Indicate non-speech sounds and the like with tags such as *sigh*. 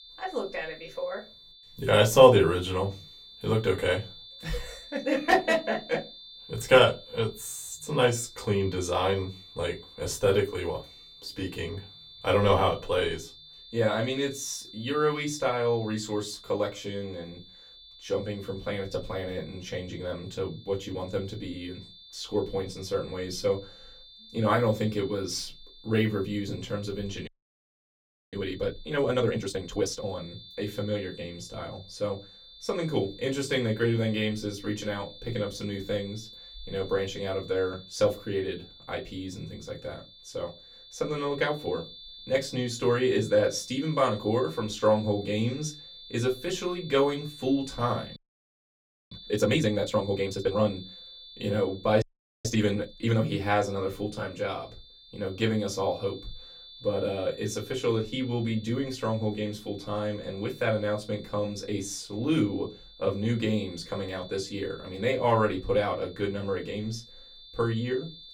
i've looked at it before yeah i saw the original it looked okay *laughs* *laughs* it's got it's it's a nice clean design like aesthetically well, speaking i don't know how it plays yeah i mean it's euro-style resource collection and jumping from planet to planet and changing them to what you want them to be and score points in certain ways so you know i don't think it was Rave reviews in terms of ingenuity, but you know, another interesting twist on a familiar game style. So, something cool. Interesting that Greater Than Games is reaching out, picking up some new things, you know, branching out of their self created IPs and things like that. So, something to look out for. Next news story is that Stephen Bonacore from Stronghold Games is officially going full time. It's amazing that Stronghold Games has been run, you know, by Stephen, even though he has another full time job you know, giving us all hope, but uh, it's official that he will be doing stronghold games full time. and with that announcement comes a slew of new games coming out this year. i mean, they already put out a good number of games per year